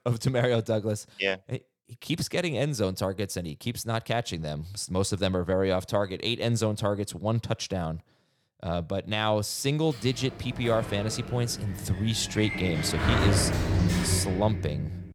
of tamario of douglas yeah he, he keeps getting end zone targets and he keeps not catching them most of them are very off target eight end zone targets one touchdown uh, but now single digit ppr fantasy points in three straight games so he is slumping